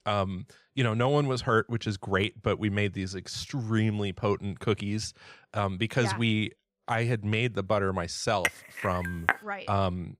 um you know no one was hurt, which is great, but we made these extremely potent cookies um because yeah. we I had made the butter myself from right um